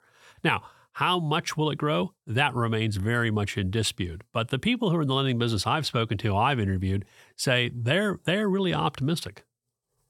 Now, how much will it grow? That remains very much in dispute. But the people who are in the lending business I've spoken to, I've interviewed, say they're they're really optimistic.